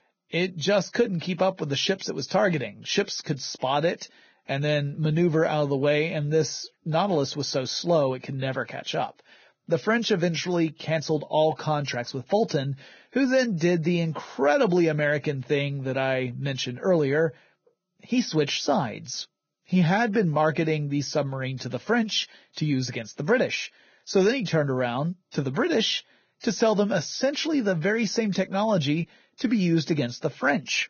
it just couldn't keep up with the ships it was targeting. Ships could spot it and then maneuver out of the way, and this Nautilus was so slow it could never catch up. The French eventually canceled all contracts with Fulton, who then did the incredibly American thing that I mentioned earlier. He switched sides. He had been marketing the submarine to the French to use against the British. So then he turned around to the British. To sell them essentially the very same technology to be used against the French.